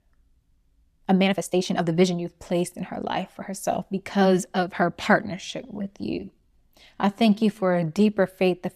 a manifestation of the vision you've placed in her life for herself because of her partnership with you. I thank you for a deeper faith, the